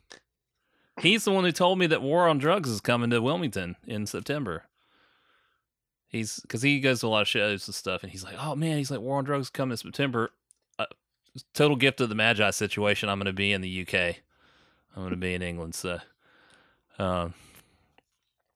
he's the one who told me that War on Drugs is coming to Wilmington in September. He's because he goes to a lot of shows and stuff, and he's like, "Oh man, he's like War on Drugs is coming in September." Uh, total gift of the Magi situation. I'm going to be in the UK. I'm going to be in England, so. Um. Uh,